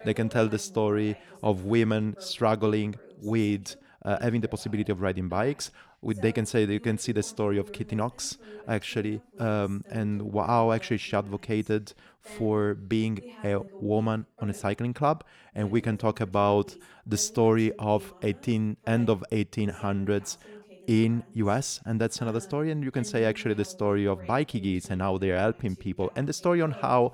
they can tell the story of women struggling with uh, having the possibility of riding bikes they can say they can see the story of kitty knox actually um, and wow actually she advocated for being a woman on a cycling club and we can talk about the story of 18, end of 1800s in us and that's another story and you can say actually the story of geese and how they're helping people and the story on how